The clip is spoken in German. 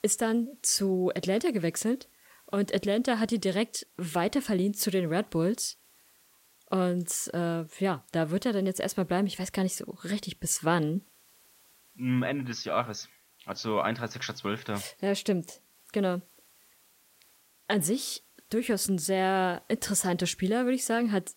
ist dann zu Atlanta gewechselt. Und Atlanta hat ihn direkt weiterverliehen zu den Red Bulls. Und äh, ja, da wird er dann jetzt erstmal bleiben. Ich weiß gar nicht so richtig, bis wann. Ende des Jahres. Also 31.12. Ja, stimmt. Genau. An sich durchaus ein sehr interessanter Spieler, würde ich sagen. Hat